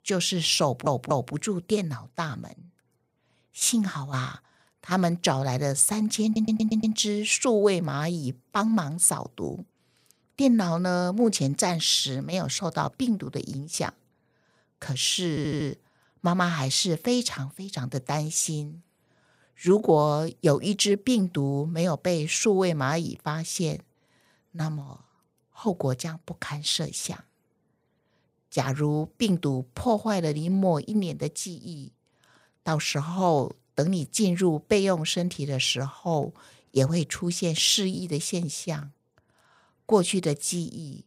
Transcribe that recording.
就是守不住电脑大门。幸好啊，他们找来了三千只数位蚂蚁帮忙扫毒。电脑呢，目前暂时没有受到病毒的影响，可是妈妈还是非常非常的担心。如果有一只病毒没有被数位蚂蚁发现，那么后果将不堪设想。假如病毒破坏了你某一年的记忆，到时候等你进入备用身体的时候，也会出现失忆的现象。过去的记忆